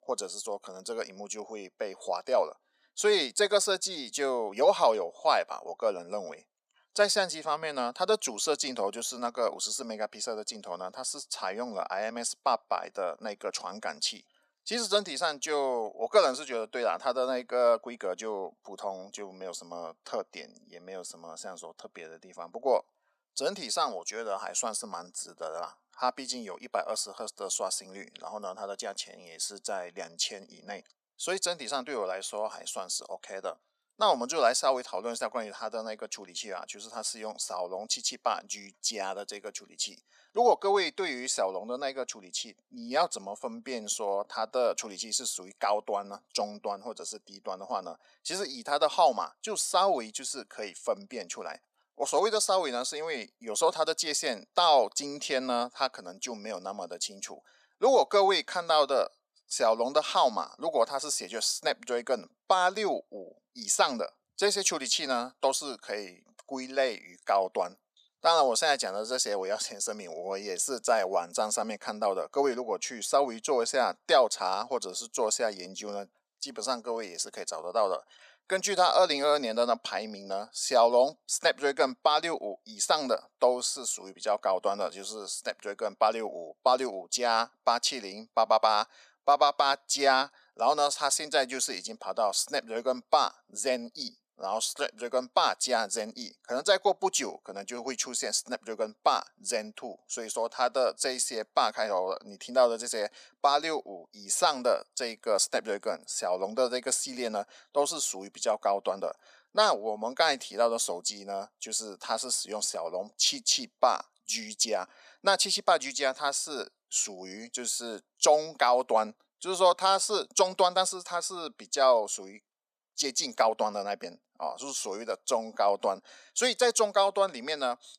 或者是说可能这个荧幕就会被划掉了。所以这个设计就有好有坏吧，我个人认为，在相机方面呢，它的主摄镜头就是那个五十四 megapixel 的镜头呢，它是采用了 I M S 八百的那个传感器。其实整体上就我个人是觉得，对啦，它的那个规格就普通，就没有什么特点，也没有什么像说特别的地方。不过整体上我觉得还算是蛮值得的啦，它毕竟有一百二十赫兹的刷新率，然后呢，它的价钱也是在两千以内。所以整体上对我来说还算是 OK 的。那我们就来稍微讨论一下关于它的那个处理器啊，就是它是用骁龙七七八 G 加的这个处理器。如果各位对于骁龙的那个处理器，你要怎么分辨说它的处理器是属于高端呢、中端或者是低端的话呢？其实以它的号码就稍微就是可以分辨出来。我所谓的稍微呢，是因为有时候它的界限到今天呢，它可能就没有那么的清楚。如果各位看到的，小龙的号码，如果它是写就 Snapdragon 八六五以上的这些处理器呢，都是可以归类于高端。当然，我现在讲的这些，我要先声明，我也是在网站上面看到的。各位如果去稍微做一下调查，或者是做一下研究呢，基本上各位也是可以找得到的。根据它二零二二年的呢排名呢，小龙 Snapdragon 八六五以上的都是属于比较高端的，就是 Snapdragon 八六五、八六五加、八七零、八八八。八八八加，然后呢，它现在就是已经跑到 Snapdragon 八 z E，然后 Snapdragon 八加 z E，可能再过不久，可能就会出现 Snapdragon 八 n Two。所以说，它的这些八开头的，你听到的这些八六五以上的这个 Snapdragon 小龙的这个系列呢，都是属于比较高端的。那我们刚才提到的手机呢，就是它是使用小龙七七八 G 加，那七七八 G 加它是属于就是。中高端，就是说它是中端，但是它是比较属于接近高端的那边啊、哦，就是所谓的中高端。所以在中高端里面呢